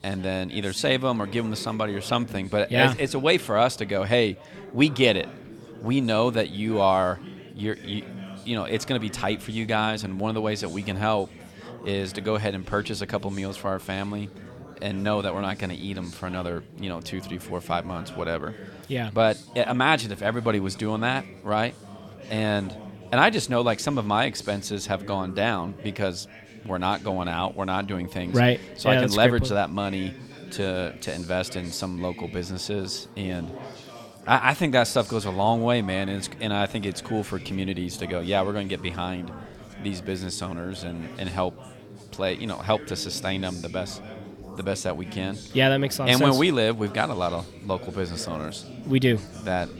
and then either save them or give them to somebody or something but yeah. it's, it's a way for us to go hey we get it we know that you are you're, you You know it's going to be tight for you guys and one of the ways that we can help is to go ahead and purchase a couple of meals for our family and know that we're not going to eat them for another you know two three four five months whatever yeah but imagine if everybody was doing that right and and i just know like some of my expenses have gone down because we're not going out we're not doing things right so yeah, i can leverage that money to to invest in some local businesses and i, I think that stuff goes a long way man and, it's, and i think it's cool for communities to go yeah we're going to get behind these business owners and and help play you know help to sustain them the best the best that we can yeah that makes a lot and sense and when we live we've got a lot of local business owners we do that